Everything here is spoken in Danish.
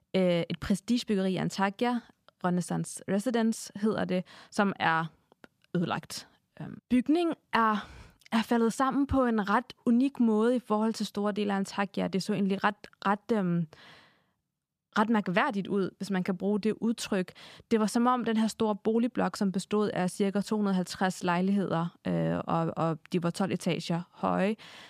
et prestigebyggeri i Antakya, Renaissance Residence hedder det, som er ødelagt. Bygningen er, er faldet sammen på en ret unik måde i forhold til store dele af Antakya. Det så egentlig ret, ret, ret, ret mærkværdigt ud, hvis man kan bruge det udtryk. Det var som om den her store boligblok, som bestod af ca. 250 lejligheder, og, og de var 12 etager høje.